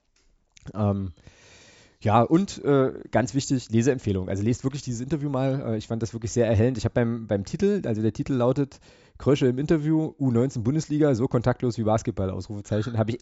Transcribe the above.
Ähm, ja und äh, ganz wichtig, Leseempfehlung. Also lest wirklich dieses Interview mal. Ich fand das wirklich sehr erhellend. Ich habe beim, beim Titel, also der Titel lautet Krösche im Interview U19 Bundesliga so kontaktlos wie Ausrufezeichen. Mhm. Habe ich